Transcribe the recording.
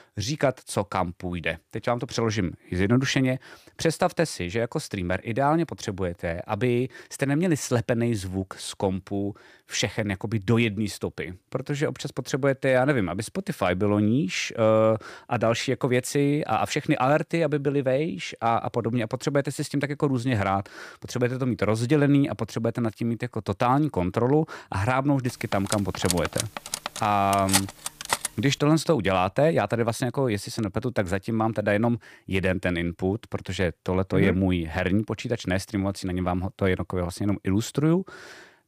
říkat, co kam půjde. Teď vám to přeložím zjednodušeně. Představte si, že jako streamer ideálně potřebujete, aby jste neměli slepený zvuk z kompu všechen jakoby do jedné stopy protože občas potřebujete, já nevím, aby Spotify bylo níž uh, a další jako věci a, a všechny alerty, aby byly vejš a, a podobně a potřebujete si s tím tak jako různě hrát. Potřebujete to mít rozdělený a potřebujete nad tím mít jako totální kontrolu a hrábnou vždycky tam, kam potřebujete. A když tohle z toho uděláte, já tady vlastně jako, jestli se nepetu, tak zatím mám teda jenom jeden ten input, protože tohle to je hmm. můj herní počítač, ne streamovací, na něm vám to jenom vlastně jenom ilustruju